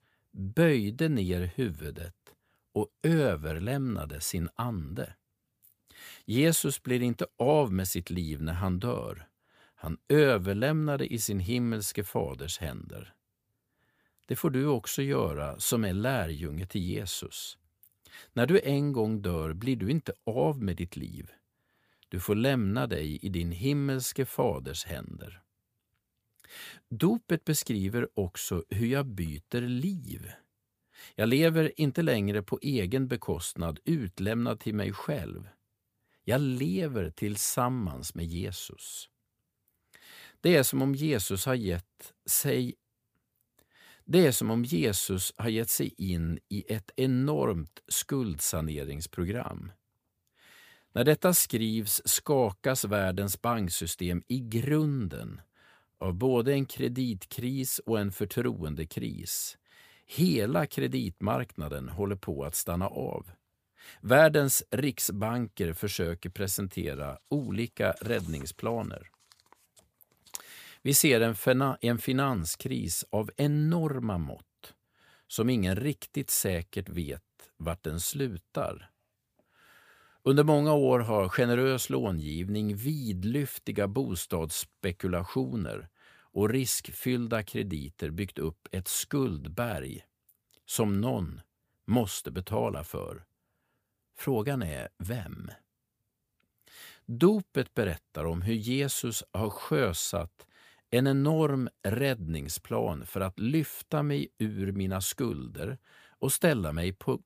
böjde ner huvudet och överlämnade sin ande. Jesus blir inte av med sitt liv när han dör. Han överlämnade i sin himmelske faders händer. Det får du också göra som är lärjunge till Jesus. När du en gång dör blir du inte av med ditt liv. Du får lämna dig i din himmelske faders händer. Dopet beskriver också hur jag byter liv. Jag lever inte längre på egen bekostnad, utlämnad till mig själv. Jag lever tillsammans med Jesus. Det är som om Jesus har gett sig det är som om Jesus har gett sig in i ett enormt skuldsaneringsprogram. När detta skrivs skakas världens banksystem i grunden av både en kreditkris och en förtroendekris. Hela kreditmarknaden håller på att stanna av. Världens riksbanker försöker presentera olika räddningsplaner. Vi ser en, fina, en finanskris av enorma mått som ingen riktigt säkert vet vart den slutar. Under många år har generös långivning, vidlyftiga bostadsspekulationer och riskfyllda krediter byggt upp ett skuldberg som någon måste betala för. Frågan är vem? Dopet berättar om hur Jesus har sjösatt en enorm räddningsplan för att lyfta mig ur mina skulder och ställa mig på